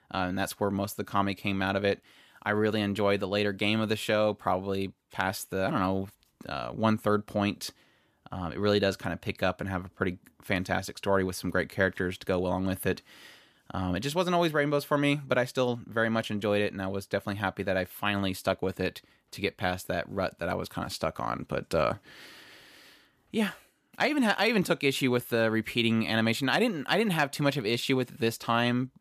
and that's where most of the comedy came out of it. I really enjoyed the later game of the show, probably past the, I don't know, uh, one third point. Um, it really does kind of pick up and have a pretty fantastic story with some great characters to go along with it. Um, it just wasn't always rainbows for me, but I still very much enjoyed it, and I was definitely happy that I finally stuck with it to get past that rut that I was kind of stuck on. But uh, yeah, I even ha- I even took issue with the repeating animation. I didn't I didn't have too much of issue with it this time,